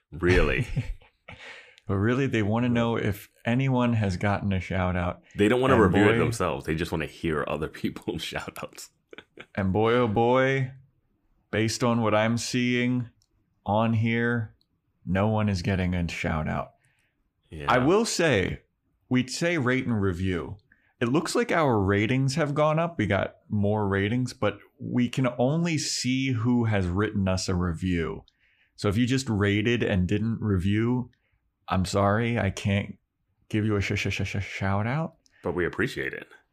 really But really, they want to know if anyone has gotten a shout out. They don't want to review it themselves. They just want to hear other people's shout outs. and boy, oh boy, based on what I'm seeing on here, no one is getting a shout out. Yeah. I will say, we'd say rate and review. It looks like our ratings have gone up. We got more ratings, but we can only see who has written us a review. So if you just rated and didn't review, I'm sorry, I can't give you a sh-, sh-, sh shout out, but we appreciate it.